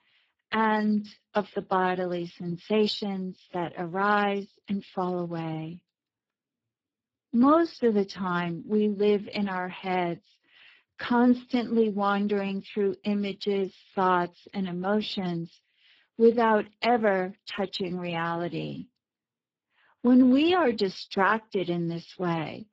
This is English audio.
and of the bodily sensations that arise and fall away. Most of the time, we live in our heads, constantly wandering through images, thoughts, and emotions without ever touching reality. When we are distracted in this way,